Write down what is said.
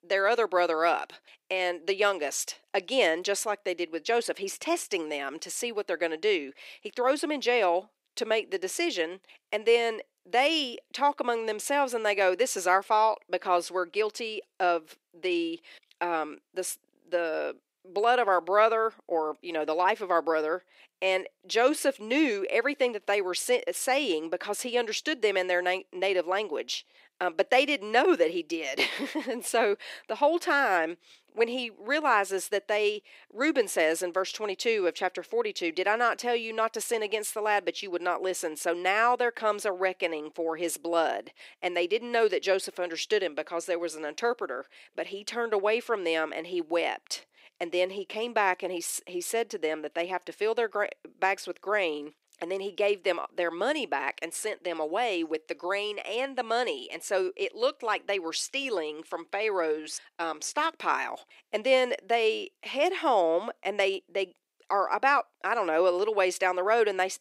their other brother up and the youngest again, just like they did with Joseph. He's testing them to see what they're going to do. He throws them in jail to make the decision. And then they talk among themselves and they go, This is our fault because we're guilty of the, um, the. the Blood of our brother, or you know, the life of our brother, and Joseph knew everything that they were sa- saying because he understood them in their na- native language, um, but they didn't know that he did. and so, the whole time when he realizes that they, Reuben says in verse 22 of chapter 42, Did I not tell you not to sin against the lad, but you would not listen? So now there comes a reckoning for his blood, and they didn't know that Joseph understood him because there was an interpreter, but he turned away from them and he wept. And then he came back and he he said to them that they have to fill their gra- bags with grain. And then he gave them their money back and sent them away with the grain and the money. And so it looked like they were stealing from Pharaoh's um, stockpile. And then they head home and they. they- are about i don't know a little ways down the road and they